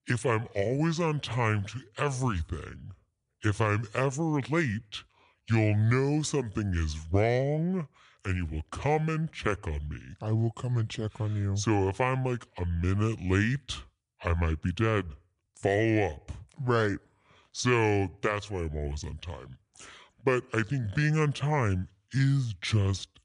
if I'm always on time to everything, if I'm ever late, you'll know something is wrong and you will come and check on me. I will come and check on you. So if I'm like a minute late, I might be dead. Follow up. Right. So that's why I'm always on time. But I think being on time is just